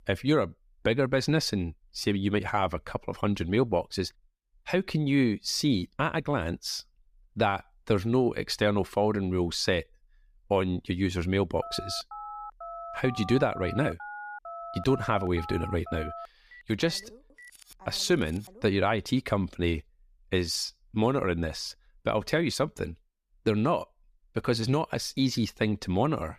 if you're a bigger business and say you might have a couple of hundred mailboxes, how can you see at a glance that there's no external forwarding rule set on your users' mailboxes? How do you do that right now? You don't have a way of doing it right now. You're just assuming that your IT company is monitoring this. But I'll tell you something, they're not, because it's not an easy thing to monitor.